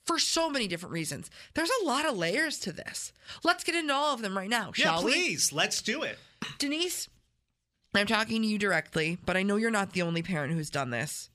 for so many different reasons. There's a lot of layers to this. Let's get into all of them right now. Yeah, shall please. We? Let's do it. Denise, I'm talking to you directly, but I know you're not the only parent who's done this.